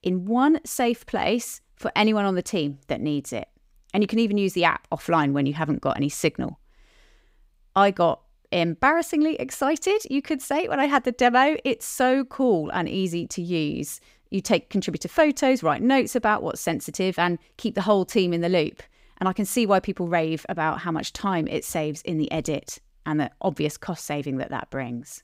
in one safe place for anyone on the team that needs it. And you can even use the app offline when you haven't got any signal. I got embarrassingly excited, you could say, when I had the demo. It's so cool and easy to use. You take contributor photos, write notes about what's sensitive, and keep the whole team in the loop. And I can see why people rave about how much time it saves in the edit and the obvious cost saving that that brings.